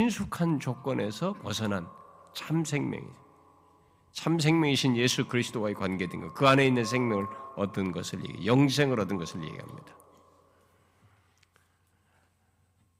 조건에서 벗어난 참 생명에 참 생명이신 예수 그리스도와의 관계된 것, 그 안에 있는 생명을 얻은 것을 얘기 영생을 얻은 것을 얘기합니다.